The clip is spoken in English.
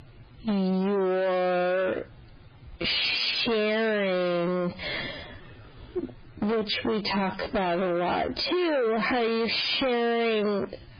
you're sharing, which we talk about a lot too, how you're sharing